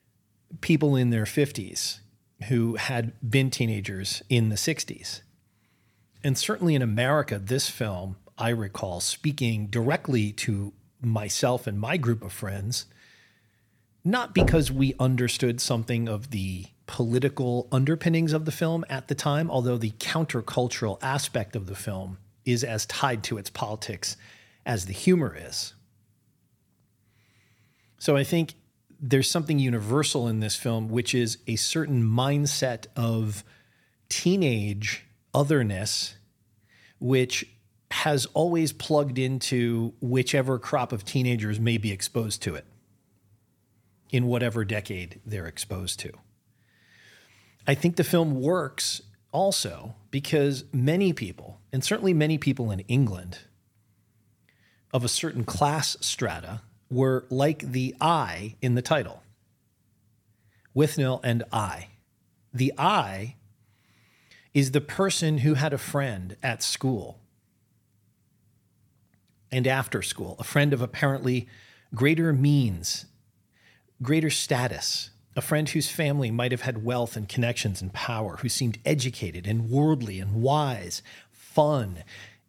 people in their 50s who had been teenagers in the 60s. And certainly in America, this film, I recall speaking directly to myself and my group of friends, not because we understood something of the. Political underpinnings of the film at the time, although the countercultural aspect of the film is as tied to its politics as the humor is. So I think there's something universal in this film, which is a certain mindset of teenage otherness, which has always plugged into whichever crop of teenagers may be exposed to it in whatever decade they're exposed to. I think the film works also because many people and certainly many people in England of a certain class strata were like the I in the title Withnell and I the I is the person who had a friend at school and after school a friend of apparently greater means greater status a friend whose family might have had wealth and connections and power, who seemed educated and worldly and wise, fun